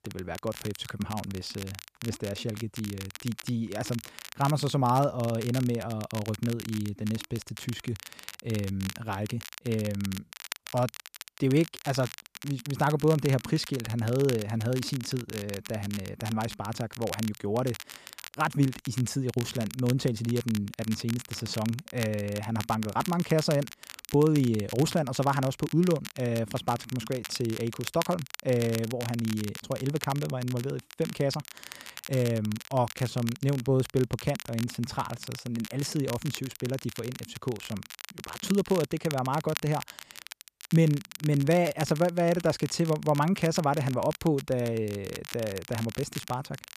det vil være godt for FC København, hvis, hvis det er Schalke. De, de, de altså, rammer sig så meget og ender med at, at rykke ned i den næstbedste tyske øh, række. Øh, og det er jo ikke... Altså, vi, vi snakker både om det her prisskilt, han havde, han havde i sin tid, øh, da, han, øh, da, han, var i Spartak, hvor han jo gjorde det ret vildt i sin tid i Rusland, med undtagelse lige af den, af den seneste sæson. Øh, han har banket ret mange kasser ind, både i Rusland, og så var han også på udlån øh, fra Spartak Moskva til A.K. Stockholm, øh, hvor han i, jeg tror, 11 kampe var involveret i fem kasser, øh, og kan som nævnt både spille på kant og en centralt, så sådan en alsidig offensiv spiller, de får ind i FCK, som jo bare tyder på, at det kan være meget godt, det her men, men hvad, altså, hvad, hvad, er det, der skal til? Hvor, hvor, mange kasser var det, han var op på, da, da, da han var bedst i Spartak?